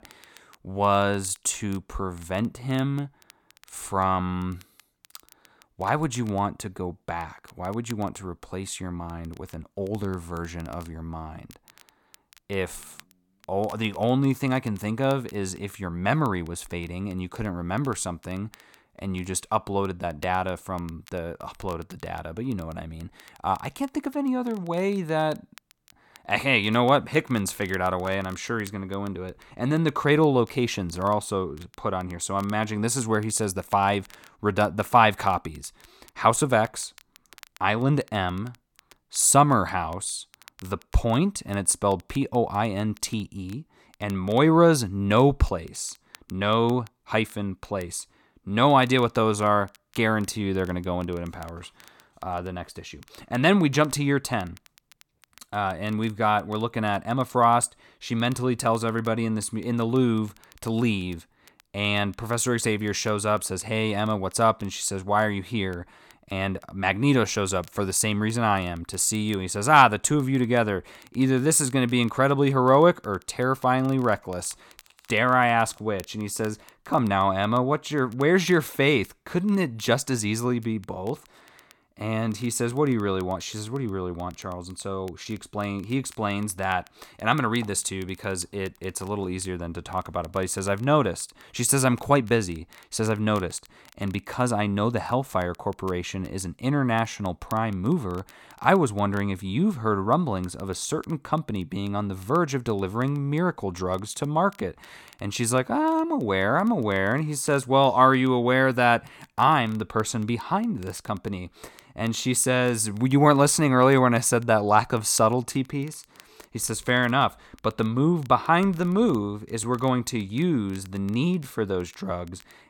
was to prevent him from. Why would you want to go back? Why would you want to replace your mind with an older version of your mind? If. Oh, the only thing i can think of is if your memory was fading and you couldn't remember something and you just uploaded that data from the uploaded the data but you know what i mean uh, i can't think of any other way that hey you know what hickman's figured out a way and i'm sure he's going to go into it and then the cradle locations are also put on here so i'm imagining this is where he says the five redu- the five copies house of x island m summer house the point, and it's spelled P-O-I-N-T-E, and Moira's no place, no hyphen place, no idea what those are. Guarantee you they're going to go into it in Powers, uh, the next issue, and then we jump to year ten, uh, and we've got we're looking at Emma Frost. She mentally tells everybody in this in the Louvre to leave, and Professor Xavier shows up, says, "Hey, Emma, what's up?" And she says, "Why are you here?" and magneto shows up for the same reason i am to see you he says ah the two of you together either this is going to be incredibly heroic or terrifyingly reckless dare i ask which and he says come now emma what's your where's your faith couldn't it just as easily be both and he says what do you really want she says what do you really want charles and so she explained he explains that and i'm going to read this too because it, it's a little easier than to talk about it but he says i've noticed she says i'm quite busy He says i've noticed and because i know the hellfire corporation is an international prime mover i was wondering if you've heard rumblings of a certain company being on the verge of delivering miracle drugs to market and she's like, oh, I'm aware, I'm aware. And he says, Well, are you aware that I'm the person behind this company? And she says, well, You weren't listening earlier when I said that lack of subtlety piece? He says, Fair enough. But the move behind the move is we're going to use the need for those drugs